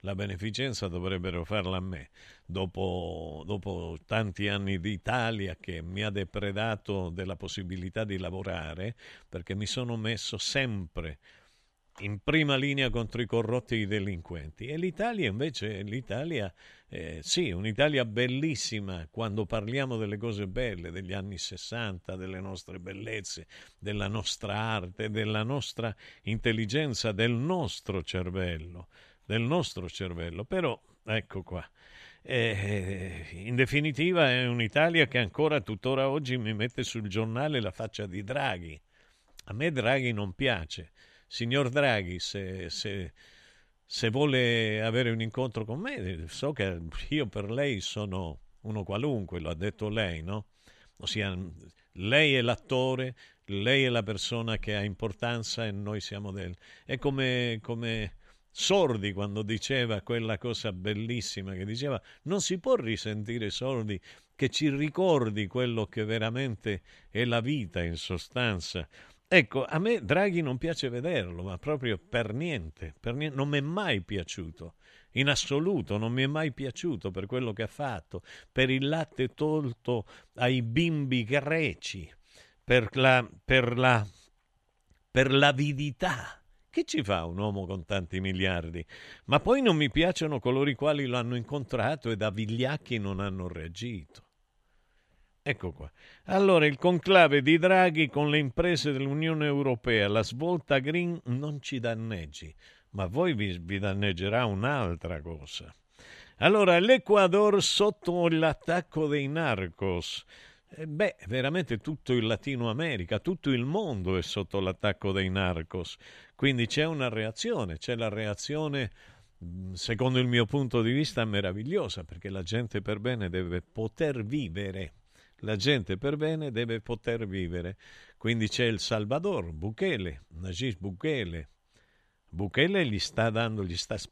La beneficenza dovrebbero farla a me. Dopo, dopo tanti anni d'Italia che mi ha depredato della possibilità di lavorare, perché mi sono messo sempre in prima linea contro i corrotti e i delinquenti. E l'Italia invece l'Italia. Eh, sì, un'Italia bellissima quando parliamo delle cose belle degli anni 60, delle nostre bellezze, della nostra arte, della nostra intelligenza, del nostro cervello del nostro cervello. Però ecco qua. Eh, in definitiva è un'Italia che ancora tuttora oggi mi mette sul giornale la faccia di Draghi. A me Draghi non piace. Signor Draghi, se, se, se vuole avere un incontro con me, so che io per lei sono uno qualunque, lo ha detto lei, no? Ossia, lei è l'attore, lei è la persona che ha importanza e noi siamo del... È come, come sordi quando diceva quella cosa bellissima che diceva, non si può risentire sordi che ci ricordi quello che veramente è la vita in sostanza. Ecco, a me Draghi non piace vederlo, ma proprio per niente, per niente. non mi è mai piaciuto, in assoluto non mi è mai piaciuto per quello che ha fatto, per il latte tolto ai bimbi greci, per, la, per, la, per l'avidità. Che ci fa un uomo con tanti miliardi? Ma poi non mi piacciono coloro i quali lo hanno incontrato e da vigliacchi non hanno reagito. Ecco qua. Allora il conclave di Draghi con le imprese dell'Unione Europea, la svolta green, non ci danneggi, ma a voi vi, vi danneggerà un'altra cosa. Allora l'Ecuador sotto l'attacco dei narcos. Eh, beh, veramente tutto il Latino America, tutto il mondo è sotto l'attacco dei narcos. Quindi c'è una reazione, c'è la reazione, secondo il mio punto di vista, meravigliosa, perché la gente per bene deve poter vivere. La gente per bene deve poter vivere. Quindi c'è il Salvador Bukele, Nagis Bukele. Buchele gli sta dando, gli sta